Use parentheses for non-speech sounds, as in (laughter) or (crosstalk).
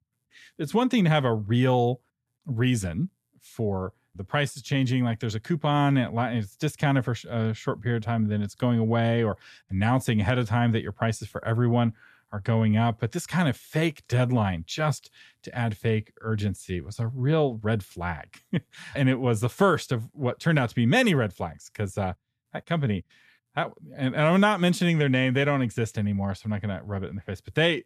It's one thing to have a real reason for the price is changing, like there's a coupon and it's discounted for a short period of time, and then it's going away, or announcing ahead of time that your price is for everyone. Are going up, but this kind of fake deadline just to add fake urgency was a real red flag, (laughs) and it was the first of what turned out to be many red flags. Because uh, that company, that, and, and I'm not mentioning their name; they don't exist anymore, so I'm not going to rub it in their face. But they,